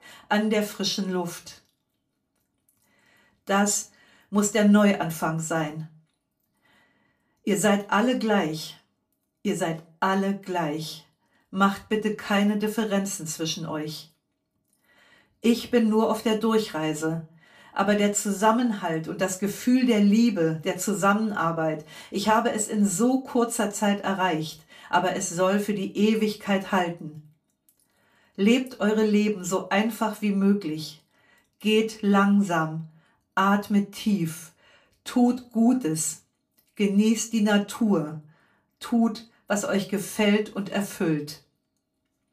an der frischen Luft. Das muss der Neuanfang sein. Ihr seid alle gleich. Ihr seid alle gleich. Macht bitte keine Differenzen zwischen euch. Ich bin nur auf der Durchreise, aber der Zusammenhalt und das Gefühl der Liebe, der Zusammenarbeit, ich habe es in so kurzer Zeit erreicht, aber es soll für die Ewigkeit halten. Lebt eure Leben so einfach wie möglich. Geht langsam. Atmet tief. Tut Gutes. Genießt die Natur, tut, was euch gefällt und erfüllt.